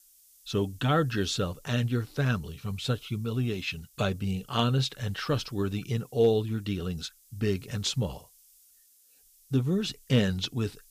So guard yourself and your family from such humiliation by being honest and trustworthy in all your dealings, big and small. The verse ends with,